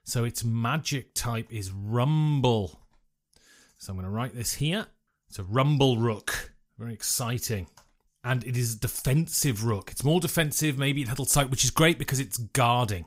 So, its magic type is Rumble. So, I'm going to write this here it's a rumble rook very exciting and it is a defensive rook it's more defensive maybe it'll tight which is great because it's